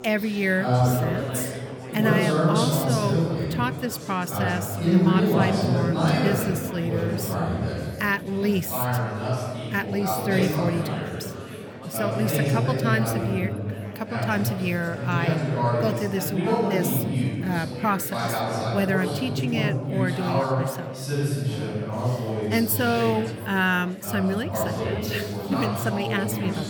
every year since and i have also taught this process in a modified form to business leaders at least at least 30 40 times so at least a couple times of year, a couple times of year, I go through this this uh, process, whether I'm teaching it or doing it myself. And so, um, so I'm really excited when somebody asks me